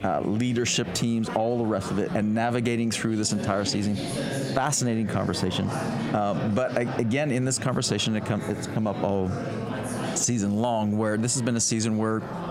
uh, leadership teams, all the rest of it, and navigating through this entire season. Fascinating conversation. Uh, But again, in this conversation, it's come up all season long where this has been a season where